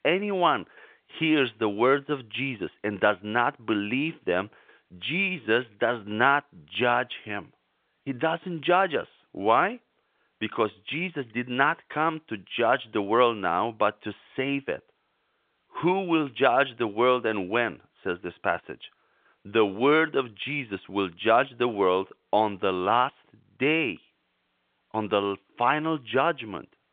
anyone hears the words of Jesus and does not believe them, Jesus does not judge him. He doesn't judge us. Why? Because Jesus did not come to judge the world now, but to save it. Who will judge the world and when? Says this passage. The word of Jesus will judge the world on the last day, on the final judgment,